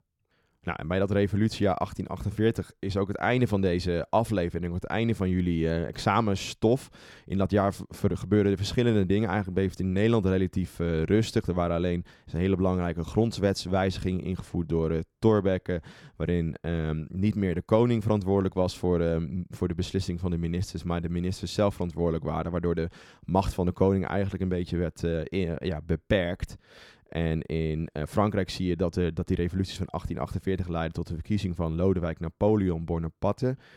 Nou, en bij dat revolutiejaar 1848 is ook het einde van deze aflevering, het einde van jullie examenstof. In dat jaar v- gebeurden er verschillende dingen. Eigenlijk bleef het in Nederland relatief uh, rustig. Er waren alleen een hele belangrijke grondwetswijziging ingevoerd door uh, Thorbecke, waarin uh, niet meer de koning verantwoordelijk was voor, uh, voor de beslissing van de ministers, maar de ministers zelf verantwoordelijk waren, waardoor de macht van de koning eigenlijk een beetje werd uh, in, ja, beperkt. En in uh, Frankrijk zie je dat, uh, dat die revoluties van 1848 leiden tot de verkiezing van Lodewijk Napoleon Bonaparte.